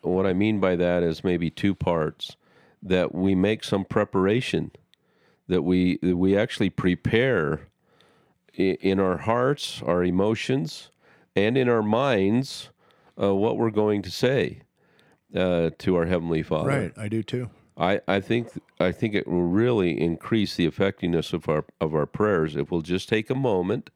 what I mean by that is maybe two parts: that we make some preparation, that we that we actually prepare in our hearts, our emotions, and in our minds, uh, what we're going to say uh, to our heavenly Father. Right, I do too. I, I, think, I think it will really increase the effectiveness of our, of our prayers. It will just take a moment,